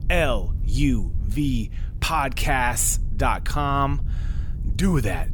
L U V Podcasts.com, do that